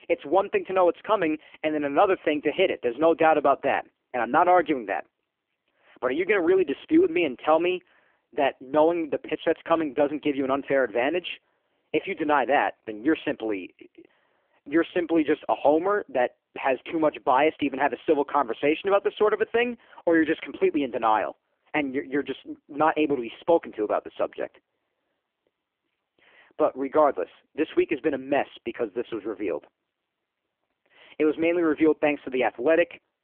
it's one thing to know it's coming and then another thing to hit it there's no doubt about that and i'm not arguing that but are you going to really dispute with me and tell me that knowing the pitch that's coming doesn't give you an unfair advantage if you deny that then you're simply you're simply just a homer that has too much bias to even have a civil conversation about this sort of a thing or you're just completely in denial and you're, you're just not able to be spoken to about the subject but regardless this week has been a mess because this was revealed it was mainly revealed thanks to the athletic